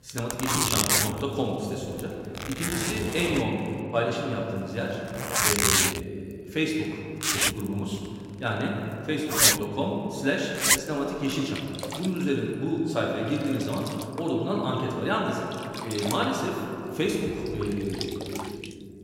sinematikyeşilçam.com sitesi olacak. İkincisi en yoğun paylaşım yaptığımız yer e, Facebook'taki grubumuz. Yani facebook.com Bunun üzerine Bu sayfaya girdiğiniz zaman orada bulunan anket var. Yalnız e, maalesef Facebook... E,